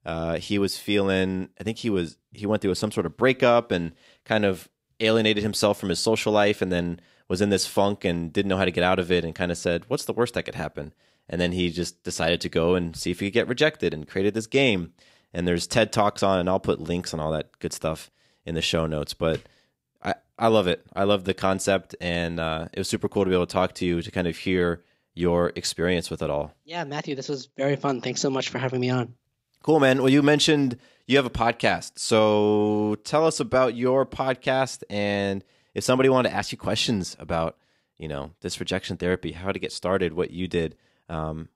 uh, he was feeling, I think he was, he went through some sort of breakup and kind of alienated himself from his social life and then was in this funk and didn't know how to get out of it and kind of said, what's the worst that could happen? and then he just decided to go and see if he could get rejected and created this game and there's ted talks on and i'll put links and all that good stuff in the show notes but i, I love it i love the concept and uh, it was super cool to be able to talk to you to kind of hear your experience with it all yeah matthew this was very fun thanks so much for having me on cool man well you mentioned you have a podcast so tell us about your podcast and if somebody wanted to ask you questions about you know this rejection therapy how to get started what you did um,